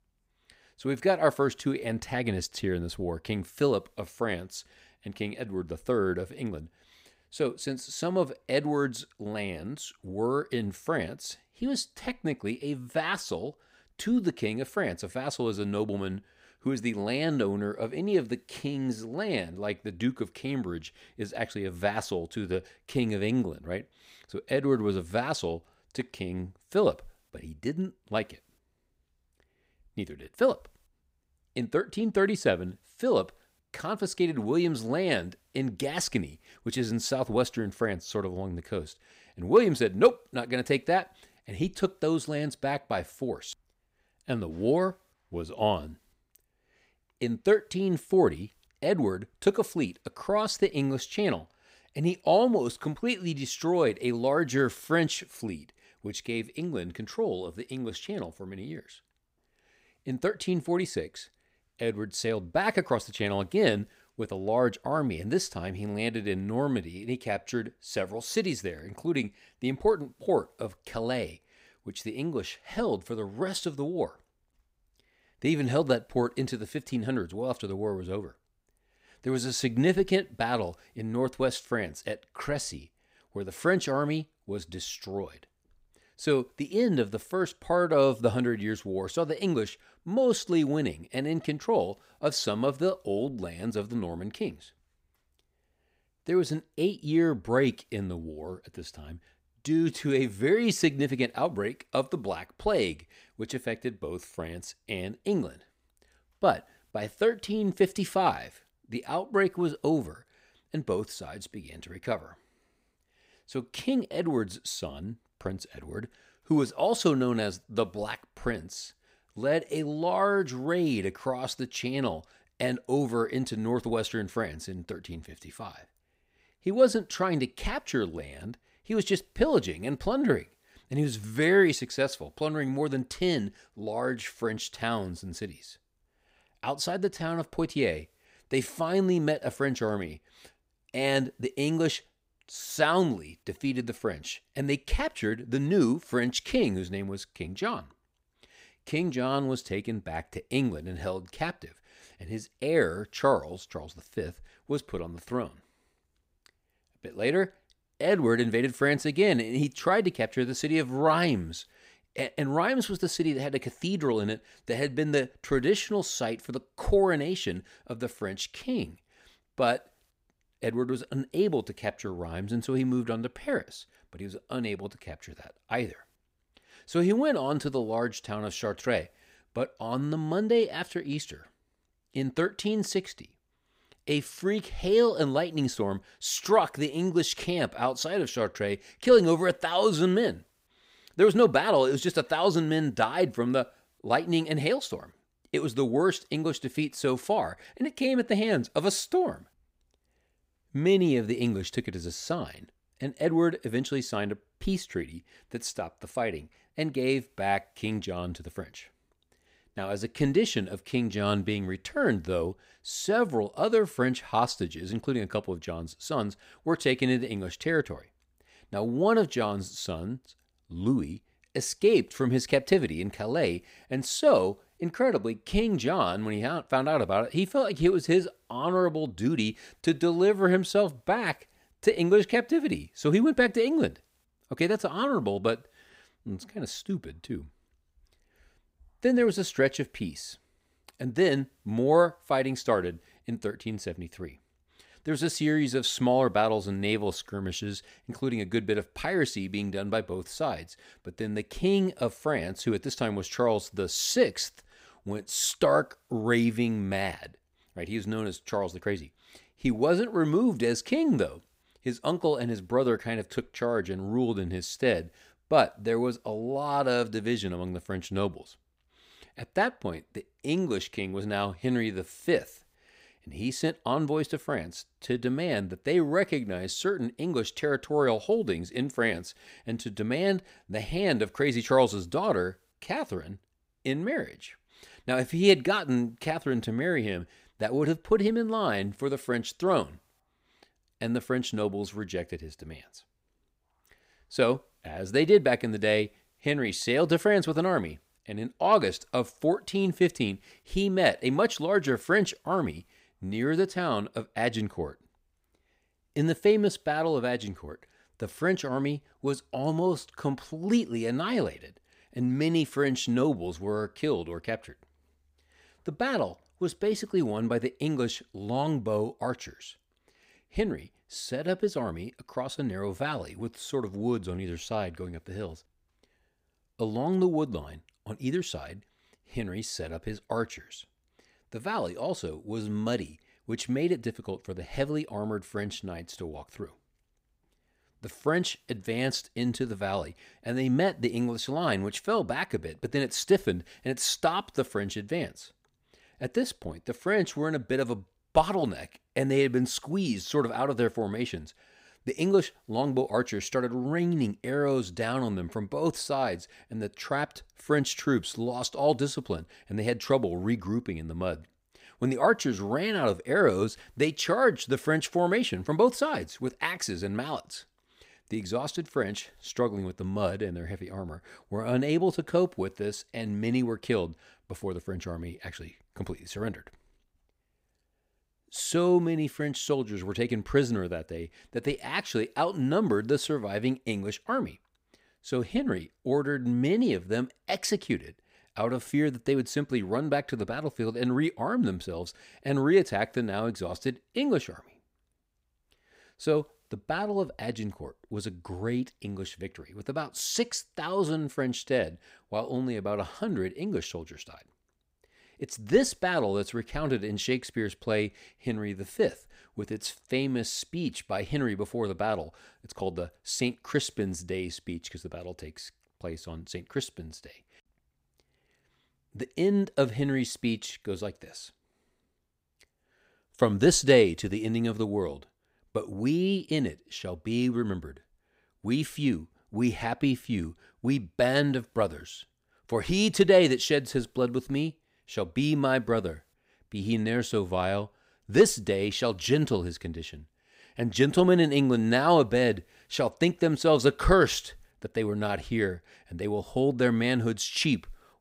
So, we've got our first two antagonists here in this war King Philip of France and King Edward III of England. So, since some of Edward's lands were in France, he was technically a vassal to the King of France. A vassal is a nobleman who is the landowner of any of the King's land, like the Duke of Cambridge is actually a vassal to the King of England, right? So, Edward was a vassal to King Philip, but he didn't like it. Neither did Philip. In 1337, Philip confiscated William's land in Gascony, which is in southwestern France, sort of along the coast. And William said, Nope, not going to take that. And he took those lands back by force. And the war was on. In 1340, Edward took a fleet across the English Channel. And he almost completely destroyed a larger French fleet, which gave England control of the English Channel for many years. In 1346, Edward sailed back across the Channel again with a large army, and this time he landed in Normandy and he captured several cities there, including the important port of Calais, which the English held for the rest of the war. They even held that port into the 1500s, well after the war was over. There was a significant battle in northwest France at Crecy, where the French army was destroyed. So, the end of the first part of the Hundred Years' War saw the English mostly winning and in control of some of the old lands of the Norman kings. There was an eight year break in the war at this time due to a very significant outbreak of the Black Plague, which affected both France and England. But by 1355, the outbreak was over and both sides began to recover. So, King Edward's son, Prince Edward, who was also known as the Black Prince, led a large raid across the Channel and over into northwestern France in 1355. He wasn't trying to capture land, he was just pillaging and plundering. And he was very successful, plundering more than 10 large French towns and cities. Outside the town of Poitiers, they finally met a French army and the English. Soundly defeated the French and they captured the new French king, whose name was King John. King John was taken back to England and held captive, and his heir, Charles, Charles V, was put on the throne. A bit later, Edward invaded France again and he tried to capture the city of Rheims. A- and Rheims was the city that had a cathedral in it that had been the traditional site for the coronation of the French king. But edward was unable to capture rheims and so he moved on to paris but he was unable to capture that either so he went on to the large town of chartres but on the monday after easter in thirteen sixty a freak hail and lightning storm struck the english camp outside of chartres killing over a thousand men. there was no battle it was just a thousand men died from the lightning and hailstorm it was the worst english defeat so far and it came at the hands of a storm. Many of the English took it as a sign, and Edward eventually signed a peace treaty that stopped the fighting and gave back King John to the French. Now, as a condition of King John being returned, though, several other French hostages, including a couple of John's sons, were taken into English territory. Now, one of John's sons, Louis, escaped from his captivity in Calais, and so Incredibly, King John, when he found out about it, he felt like it was his honorable duty to deliver himself back to English captivity. So he went back to England. Okay, that's honorable, but it's kind of stupid too. Then there was a stretch of peace, and then more fighting started in 1373. There's a series of smaller battles and naval skirmishes, including a good bit of piracy being done by both sides. But then the king of France, who at this time was Charles VI, went stark raving mad. Right? He was known as Charles the Crazy. He wasn't removed as king, though. His uncle and his brother kind of took charge and ruled in his stead, but there was a lot of division among the French nobles. At that point, the English king was now Henry V and he sent envoys to France to demand that they recognize certain English territorial holdings in France and to demand the hand of crazy Charles's daughter Catherine in marriage now if he had gotten Catherine to marry him that would have put him in line for the French throne and the french nobles rejected his demands so as they did back in the day henry sailed to france with an army and in august of 1415 he met a much larger french army Near the town of Agincourt. In the famous Battle of Agincourt, the French army was almost completely annihilated, and many French nobles were killed or captured. The battle was basically won by the English longbow archers. Henry set up his army across a narrow valley with sort of woods on either side going up the hills. Along the wood line on either side, Henry set up his archers. The valley also was muddy, which made it difficult for the heavily armored French knights to walk through. The French advanced into the valley and they met the English line, which fell back a bit, but then it stiffened and it stopped the French advance. At this point, the French were in a bit of a bottleneck and they had been squeezed sort of out of their formations. The English longbow archers started raining arrows down on them from both sides, and the trapped French troops lost all discipline and they had trouble regrouping in the mud. When the archers ran out of arrows, they charged the French formation from both sides with axes and mallets. The exhausted French, struggling with the mud and their heavy armor, were unable to cope with this, and many were killed before the French army actually completely surrendered. So many French soldiers were taken prisoner that day that they actually outnumbered the surviving English army. So Henry ordered many of them executed out of fear that they would simply run back to the battlefield and rearm themselves and reattack the now exhausted English army. So the Battle of Agincourt was a great English victory, with about 6,000 French dead while only about 100 English soldiers died. It's this battle that's recounted in Shakespeare's play Henry V, with its famous speech by Henry before the battle. It's called the St. Crispin's Day speech, because the battle takes place on St. Crispin's Day. The end of Henry's speech goes like this From this day to the ending of the world, but we in it shall be remembered. We few, we happy few, we band of brothers. For he today that sheds his blood with me, Shall be my brother, be he ne'er so vile, this day shall gentle his condition. And gentlemen in England now abed shall think themselves accursed that they were not here, and they will hold their manhoods cheap